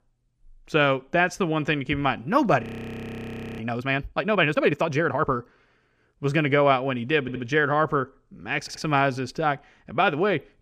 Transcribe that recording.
So that's the one thing to keep in mind. Nobody knows, man. Like, nobody knows. Nobody thought Jared Harper was going to go out when he did, but Jared Harper maximized his stock. And by the way,